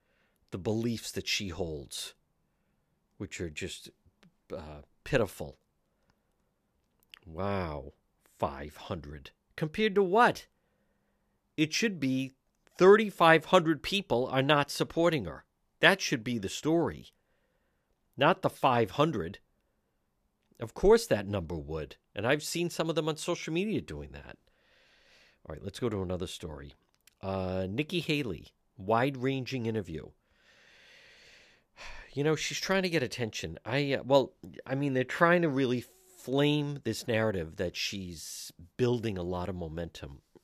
the beliefs that she holds, which are just uh, pitiful. Wow. 500. Compared to what? It should be. Thirty-five hundred people are not supporting her. That should be the story, not the five hundred. Of course, that number would, and I've seen some of them on social media doing that. All right, let's go to another story. Uh, Nikki Haley, wide-ranging interview. You know, she's trying to get attention. I uh, well, I mean, they're trying to really flame this narrative that she's building a lot of momentum.